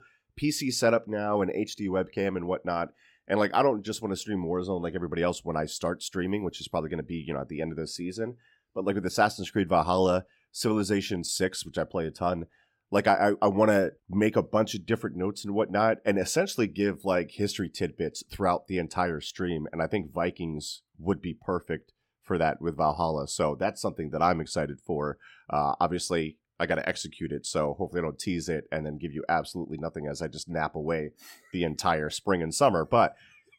PC setup now and HD webcam and whatnot, and like I don't just want to stream Warzone like everybody else. When I start streaming, which is probably going to be you know at the end of the season, but like with Assassin's Creed Valhalla, Civilization 6 which I play a ton. Like, I, I want to make a bunch of different notes and whatnot and essentially give like history tidbits throughout the entire stream. And I think Vikings would be perfect for that with Valhalla. So that's something that I'm excited for. Uh, obviously, I got to execute it. So hopefully, I don't tease it and then give you absolutely nothing as I just nap away the entire spring and summer. But